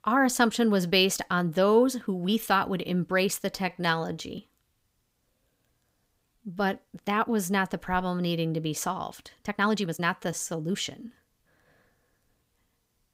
Our assumption was based on those who we thought would embrace the technology. But that was not the problem needing to be solved. Technology was not the solution.